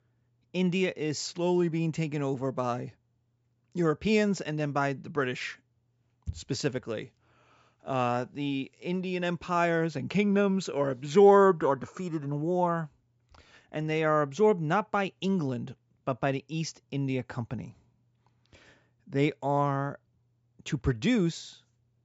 india is slowly being taken over by Europeans and then by the British specifically. Uh, the Indian empires and kingdoms are absorbed or defeated in war, and they are absorbed not by England, but by the East India Company. They are to produce